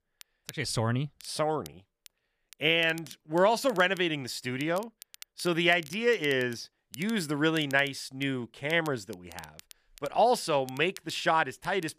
it's actually a sony sony and we're also renovating the studio so the idea is use the really nice new cameras that we have but also make the shot as tight as